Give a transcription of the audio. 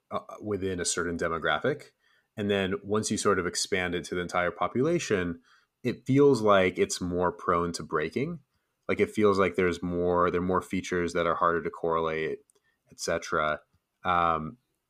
within a certain demographic. And then once you sort of expand it to the entire population, it feels like it's more prone to breaking. Like it feels like there's more, there are more features that are harder to correlate, et cetera. Um,